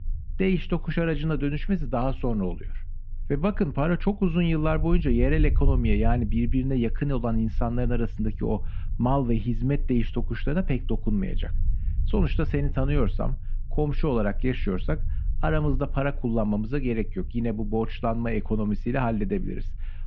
Değiş tokuş aracına dönüşmesi daha sonra oluyor. Ve bakın para çok uzun yıllar boyunca yerel ekonomiye yani birbirine yakın olan insanların arasındaki o mal ve hizmet değiş tokuşlarına pek dokunmayacak. Sonuçta seni tanıyorsam, komşu olarak yaşıyorsak aramızda para kullanmamıza gerek yok. Yine bu borçlanma ekonomisiyle halledebiliriz.